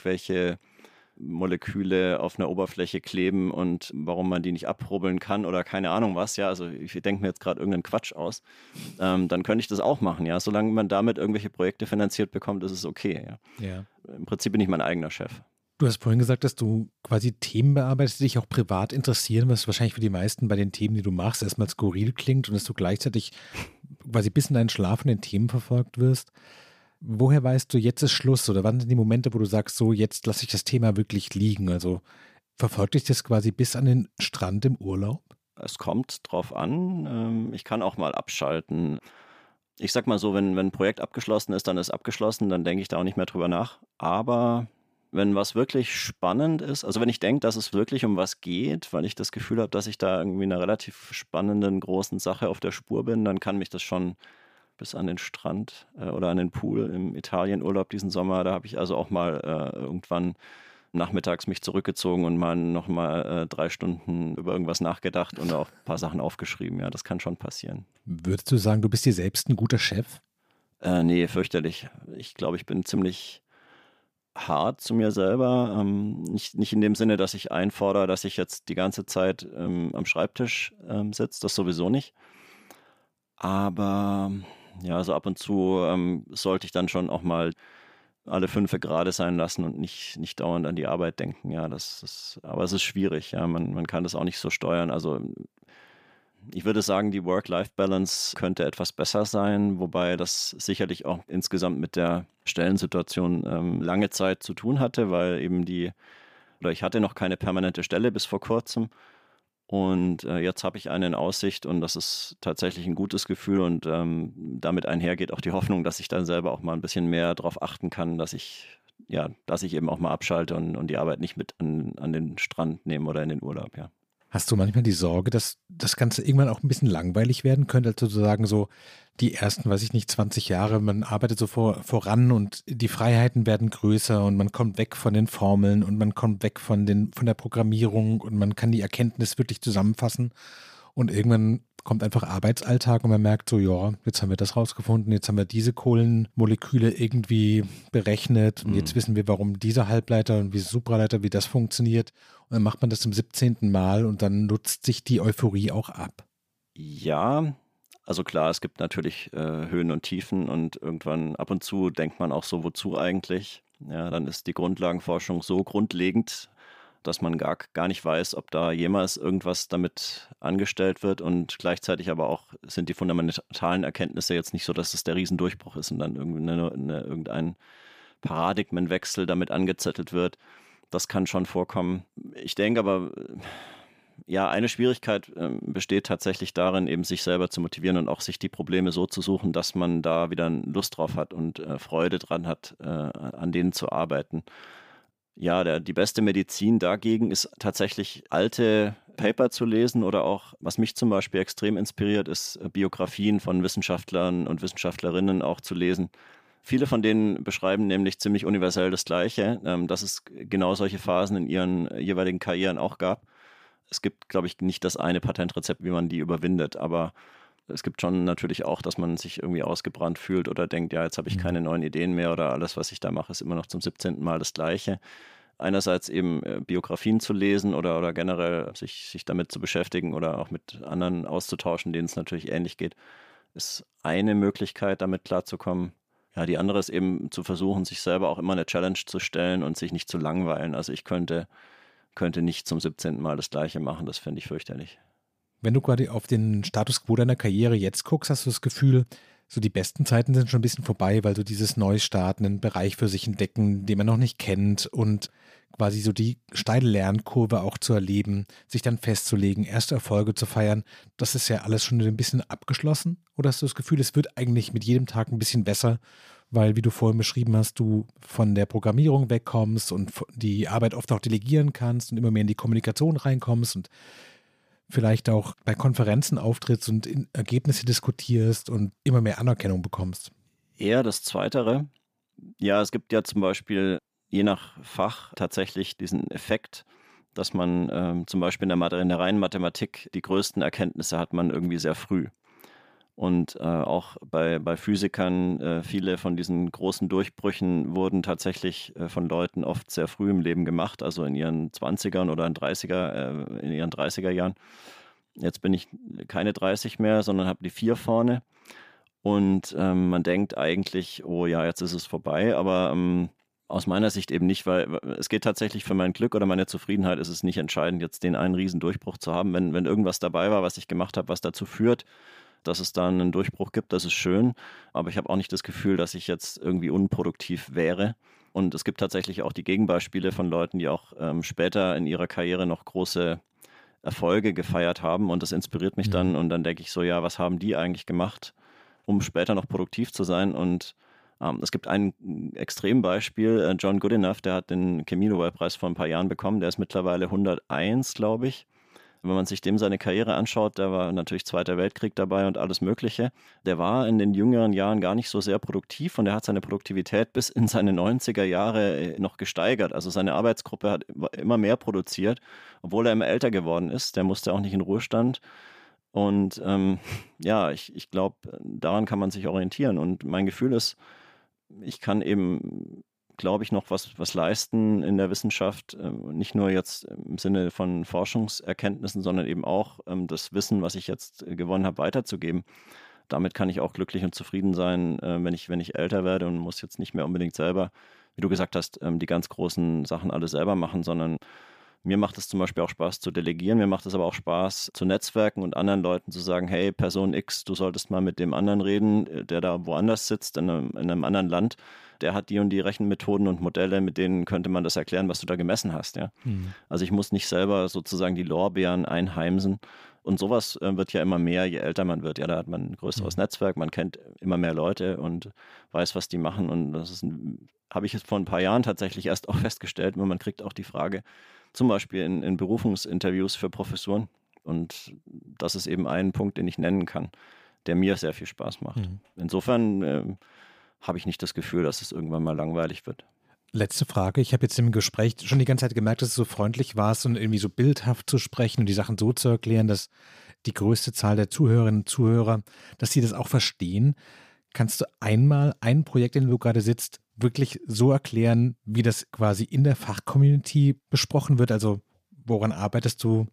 Moleküle auf einer Oberfläche kleben und warum man die nicht abprobeln kann oder keine Ahnung was, ja. Also ich denke mir jetzt gerade irgendeinen Quatsch aus, ähm, dann könnte ich das auch machen, ja. Solange man damit irgendwelche Projekte finanziert bekommt, ist es okay. Ja. Ja. Im Prinzip bin ich mein eigener Chef. Du hast vorhin gesagt, dass du quasi Themen bearbeitest, die dich auch privat interessieren, was wahrscheinlich für die meisten bei den Themen, die du machst, erstmal skurril klingt und dass du gleichzeitig quasi bis in deinen Schlaf in den Themen verfolgt wirst. Woher weißt du, jetzt ist Schluss? Oder wann sind die Momente, wo du sagst, so jetzt lasse ich das Thema wirklich liegen? Also, verfolgt dich das quasi bis an den Strand im Urlaub? Es kommt drauf an, ich kann auch mal abschalten. Ich sag mal so, wenn, wenn ein Projekt abgeschlossen ist, dann ist abgeschlossen, dann denke ich da auch nicht mehr drüber nach. Aber wenn was wirklich spannend ist, also wenn ich denke, dass es wirklich um was geht, weil ich das Gefühl habe, dass ich da irgendwie in einer relativ spannenden, großen Sache auf der Spur bin, dann kann mich das schon. Bis an den Strand äh, oder an den Pool im Italienurlaub diesen Sommer. Da habe ich also auch mal äh, irgendwann nachmittags mich zurückgezogen und mal nochmal äh, drei Stunden über irgendwas nachgedacht und auch ein paar Sachen aufgeschrieben. Ja, das kann schon passieren. Würdest du sagen, du bist dir selbst ein guter Chef? Äh, nee, fürchterlich. Ich glaube, ich bin ziemlich hart zu mir selber. Ähm, nicht, nicht in dem Sinne, dass ich einfordere, dass ich jetzt die ganze Zeit ähm, am Schreibtisch ähm, sitze, das sowieso nicht. Aber. Ja, also ab und zu ähm, sollte ich dann schon auch mal alle fünfe gerade sein lassen und nicht, nicht dauernd an die Arbeit denken. Ja, das, das, aber es das ist schwierig. Ja. Man, man kann das auch nicht so steuern. Also, ich würde sagen, die Work-Life-Balance könnte etwas besser sein, wobei das sicherlich auch insgesamt mit der Stellensituation ähm, lange Zeit zu tun hatte, weil eben die, oder ich hatte noch keine permanente Stelle bis vor kurzem. Und äh, jetzt habe ich einen in Aussicht, und das ist tatsächlich ein gutes Gefühl. Und ähm, damit einhergeht auch die Hoffnung, dass ich dann selber auch mal ein bisschen mehr darauf achten kann, dass ich, ja, dass ich eben auch mal abschalte und, und die Arbeit nicht mit an, an den Strand nehme oder in den Urlaub. Ja. Hast du manchmal die Sorge, dass das Ganze irgendwann auch ein bisschen langweilig werden könnte, also sozusagen so die ersten, weiß ich nicht, 20 Jahre, man arbeitet so vor, voran und die Freiheiten werden größer und man kommt weg von den Formeln und man kommt weg von, den, von der Programmierung und man kann die Erkenntnis wirklich zusammenfassen und irgendwann Kommt einfach Arbeitsalltag und man merkt so, ja, jetzt haben wir das rausgefunden, jetzt haben wir diese Kohlenmoleküle irgendwie berechnet und hm. jetzt wissen wir, warum diese Halbleiter und wie Supraleiter, wie das funktioniert. Und dann macht man das zum 17. Mal und dann nutzt sich die Euphorie auch ab. Ja, also klar, es gibt natürlich äh, Höhen und Tiefen und irgendwann ab und zu denkt man auch so, wozu eigentlich? Ja, dann ist die Grundlagenforschung so grundlegend dass man gar, gar nicht weiß, ob da jemals irgendwas damit angestellt wird. Und gleichzeitig aber auch sind die fundamentalen Erkenntnisse jetzt nicht so, dass es der Riesendurchbruch ist und dann irgendein Paradigmenwechsel damit angezettelt wird. Das kann schon vorkommen. Ich denke aber, ja, eine Schwierigkeit besteht tatsächlich darin, eben sich selber zu motivieren und auch sich die Probleme so zu suchen, dass man da wieder Lust drauf hat und Freude dran hat, an denen zu arbeiten. Ja, die beste Medizin dagegen ist tatsächlich alte Paper zu lesen oder auch, was mich zum Beispiel extrem inspiriert, ist Biografien von Wissenschaftlern und Wissenschaftlerinnen auch zu lesen. Viele von denen beschreiben nämlich ziemlich universell das Gleiche, dass es genau solche Phasen in ihren jeweiligen Karrieren auch gab. Es gibt, glaube ich, nicht das eine Patentrezept, wie man die überwindet, aber... Es gibt schon natürlich auch, dass man sich irgendwie ausgebrannt fühlt oder denkt, ja, jetzt habe ich keine neuen Ideen mehr oder alles, was ich da mache, ist immer noch zum 17. Mal das Gleiche. Einerseits eben Biografien zu lesen oder, oder generell sich, sich damit zu beschäftigen oder auch mit anderen auszutauschen, denen es natürlich ähnlich geht, ist eine Möglichkeit, damit klarzukommen. Ja, die andere ist eben zu versuchen, sich selber auch immer eine Challenge zu stellen und sich nicht zu langweilen. Also ich könnte, könnte nicht zum 17. Mal das Gleiche machen, das finde ich fürchterlich. Wenn du gerade auf den Status Quo deiner Karriere jetzt guckst, hast du das Gefühl, so die besten Zeiten sind schon ein bisschen vorbei, weil du dieses Neustarten, Bereich für sich entdecken, den man noch nicht kennt und quasi so die steile Lernkurve auch zu erleben, sich dann festzulegen, erste Erfolge zu feiern, das ist ja alles schon ein bisschen abgeschlossen oder hast du das Gefühl, es wird eigentlich mit jedem Tag ein bisschen besser, weil wie du vorhin beschrieben hast, du von der Programmierung wegkommst und die Arbeit oft auch delegieren kannst und immer mehr in die Kommunikation reinkommst und vielleicht auch bei Konferenzen auftrittst und in Ergebnisse diskutierst und immer mehr Anerkennung bekommst? Eher das Zweite. Ja, es gibt ja zum Beispiel, je nach Fach, tatsächlich diesen Effekt, dass man ähm, zum Beispiel in der, Mat- der reinen Mathematik die größten Erkenntnisse hat man irgendwie sehr früh. Und äh, auch bei, bei Physikern, äh, viele von diesen großen Durchbrüchen wurden tatsächlich äh, von Leuten oft sehr früh im Leben gemacht, also in ihren 20ern oder in, 30er, äh, in ihren 30er Jahren. Jetzt bin ich keine 30 mehr, sondern habe die vier vorne und ähm, man denkt eigentlich, oh ja, jetzt ist es vorbei, aber ähm, aus meiner Sicht eben nicht, weil es geht tatsächlich für mein Glück oder meine Zufriedenheit ist es nicht entscheidend, jetzt den einen riesen Durchbruch zu haben. Wenn, wenn irgendwas dabei war, was ich gemacht habe, was dazu führt. Dass es dann einen Durchbruch gibt, das ist schön, aber ich habe auch nicht das Gefühl, dass ich jetzt irgendwie unproduktiv wäre. Und es gibt tatsächlich auch die Gegenbeispiele von Leuten, die auch ähm, später in ihrer Karriere noch große Erfolge gefeiert haben. Und das inspiriert mich mhm. dann. Und dann denke ich so: Ja, was haben die eigentlich gemacht, um später noch produktiv zu sein? Und ähm, es gibt ein Extrembeispiel, äh, John Goodenough, der hat den Chemie Nobelpreis vor ein paar Jahren bekommen, der ist mittlerweile 101, glaube ich. Wenn man sich dem seine Karriere anschaut, da war natürlich Zweiter Weltkrieg dabei und alles Mögliche. Der war in den jüngeren Jahren gar nicht so sehr produktiv und er hat seine Produktivität bis in seine 90er Jahre noch gesteigert. Also seine Arbeitsgruppe hat immer mehr produziert, obwohl er immer älter geworden ist. Der musste auch nicht in Ruhestand. Und ähm, ja, ich, ich glaube, daran kann man sich orientieren. Und mein Gefühl ist, ich kann eben glaube ich noch was, was leisten in der Wissenschaft, nicht nur jetzt im Sinne von Forschungserkenntnissen, sondern eben auch das Wissen, was ich jetzt gewonnen habe, weiterzugeben. Damit kann ich auch glücklich und zufrieden sein, wenn ich, wenn ich älter werde und muss jetzt nicht mehr unbedingt selber, wie du gesagt hast, die ganz großen Sachen alle selber machen, sondern... Mir macht es zum Beispiel auch Spaß zu delegieren, mir macht es aber auch Spaß zu netzwerken und anderen Leuten zu sagen, hey, Person X, du solltest mal mit dem anderen reden, der da woanders sitzt, in einem, in einem anderen Land, der hat die und die Rechenmethoden und Modelle, mit denen könnte man das erklären, was du da gemessen hast. Ja? Hm. Also ich muss nicht selber sozusagen die Lorbeeren einheimsen. Und sowas wird ja immer mehr, je älter man wird. Ja, da hat man ein größeres hm. Netzwerk, man kennt immer mehr Leute und weiß, was die machen. Und das habe ich jetzt vor ein paar Jahren tatsächlich erst auch festgestellt. Und man kriegt auch die Frage, zum Beispiel in, in Berufungsinterviews für Professuren. Und das ist eben ein Punkt, den ich nennen kann, der mir sehr viel Spaß macht. Insofern äh, habe ich nicht das Gefühl, dass es irgendwann mal langweilig wird. Letzte Frage. Ich habe jetzt im Gespräch schon die ganze Zeit gemerkt, dass es so freundlich war, so irgendwie so bildhaft zu sprechen und die Sachen so zu erklären, dass die größte Zahl der Zuhörerinnen und Zuhörer, dass sie das auch verstehen. Kannst du einmal ein Projekt, in dem du gerade sitzt, wirklich so erklären, wie das quasi in der Fachcommunity besprochen wird, also woran arbeitest du